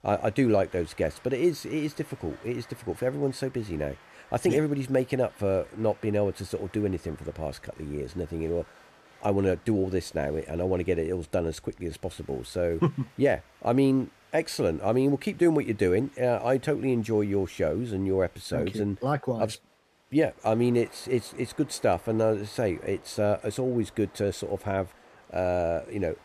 i, I do like those guests but it is it is difficult it is difficult for everyone's so busy now i think yeah. everybody's making up for not being able to sort of do anything for the past couple of years nothing thinking know well, i want to do all this now and i want to get it, it all done as quickly as possible so yeah i mean excellent i mean we'll keep doing what you're doing uh, i totally enjoy your shows and your episodes you. and likewise I've, yeah, I mean it's it's it's good stuff and as I say it's uh, it's always good to sort of have uh you know